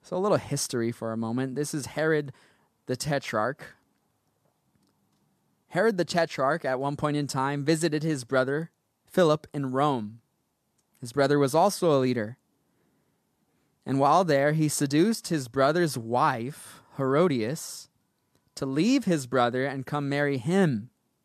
So a little history for a moment. This is Herod, the Tetrarch. Herod the Tetrarch, at one point in time, visited his brother Philip in Rome. His brother was also a leader. And while there, he seduced his brother's wife, Herodias, to leave his brother and come marry him.